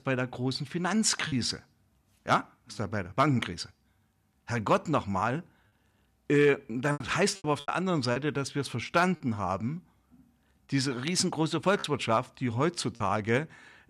bei der großen Finanzkrise. Ja, also bei der Bankenkrise. Herr Gott nochmal, äh, dann heißt aber auf der anderen Seite, dass wir es verstanden haben, diese riesengroße Volkswirtschaft, die heutzutage